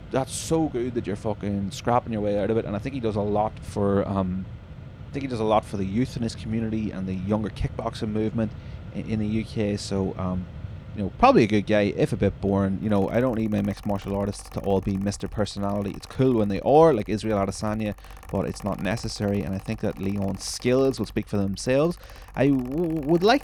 that's so good that you're fucking scrapping your way out of it. And I think he does a lot for, um, I think he does a lot for the youth in his community and the younger kickboxing movement in the UK. So, um, you know, probably a good guy, if a bit boring. You know, I don't need my mixed martial artists to all be Mr. Personality. It's cool when they are, like Israel Adesanya, but it's not necessary. And I think that Leon's skills will speak for themselves. I w- would